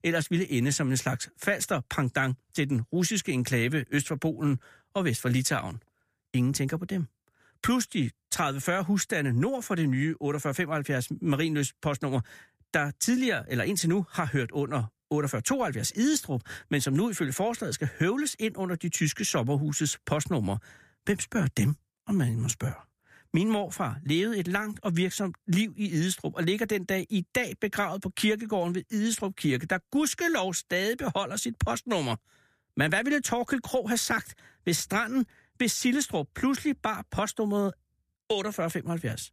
ellers ville ende som en slags falster pangdang til den russiske enklave øst for Polen og vest for Litauen. Ingen tænker på dem. Plus de 30-40 husstande nord for det nye 4875 marinløst postnummer, der tidligere eller indtil nu har hørt under 4872 Idestrup, men som nu ifølge forslaget skal høvles ind under de tyske sommerhuses postnummer. Hvem spørger dem, om man må spørge? Min morfar levede et langt og virksomt liv i Idestrup og ligger den dag i dag begravet på kirkegården ved Idestrup Kirke, der gudskelov stadig beholder sit postnummer. Men hvad ville Torkel Kro have sagt, hvis stranden ved Sillestrup pludselig bar postnummeret 4875?